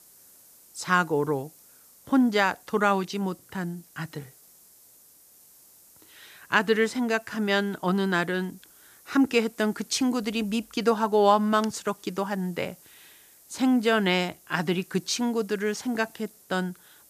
사고로... 혼자 돌아오지 못한 아들. 아들을 생각하면 어느 날은 함께 했던 그 친구들이 밉기도 하고 원망스럽기도 한데 생전에 아들이 그 친구들을 생각했던